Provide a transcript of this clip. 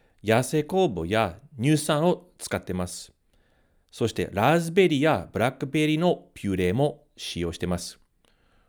野生酵母や乳酸を使ってます。そしてラズベリーやブラックベリーのピューレーも使用しています